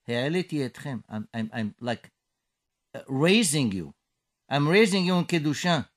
he'ali etchem." I'm, I'm like uh, raising you. I'm raising you in kedusha.